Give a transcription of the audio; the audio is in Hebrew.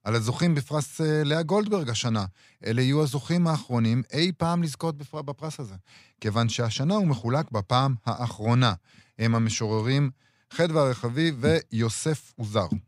על הזוכים בפרס לאה גולדברג השנה. אלה יהיו הזוכים האחרונים אי פעם לזכות בפר... בפרס הזה, כיוון שהשנה הוא מחולק בפעם האחרונה. הם המשוררים חדוה רחבי ויוסף עוזר.